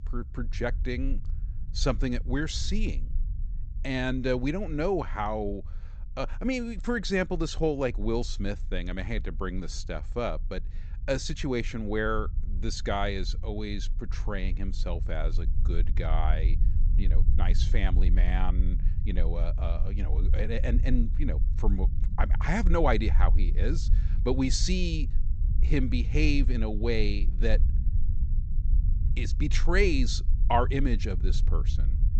pr- projecting something that we're seeing, and uh, we don't know how. Uh, I mean, for example, this whole like Will Smith thing. I mean, I had to bring this stuff up, but a situation where this guy is always portraying himself as a good guy, you know, nice family man, you know, uh, uh, you know, and, and and you know, from I have no idea how he is, but we see him behave in a way that. It betrays our image of this person,